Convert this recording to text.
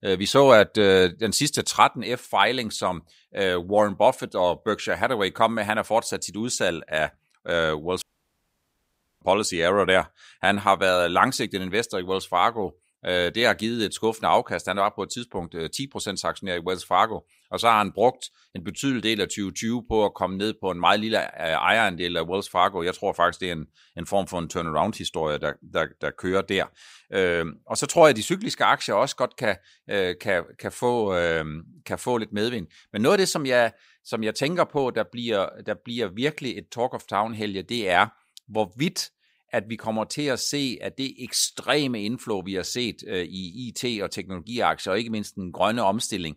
Øh, vi så, at øh, den sidste 13F-filing, som øh, Warren Buffett og Berkshire Hathaway kom med, han har fortsat sit udsalg af øh, Wells en policy error der. Han har været langsigtet investor i Wells Fargo. Det har givet et skuffende afkast. Han var på et tidspunkt 10% aktionær i Wells Fargo, og så har han brugt en betydelig del af 2020 på at komme ned på en meget lille ejerandel af Wells Fargo. Jeg tror faktisk, det er en form for en turnaround-historie, der, der, der kører der. Og så tror jeg, at de cykliske aktier også godt kan, kan, kan, få, kan få lidt medvind. Men noget af det, som jeg, som jeg tænker på, der bliver, der bliver virkelig et talk of town helge det er, hvorvidt at vi kommer til at se at det ekstreme inflow vi har set i IT og teknologiaktier og ikke mindst den grønne omstilling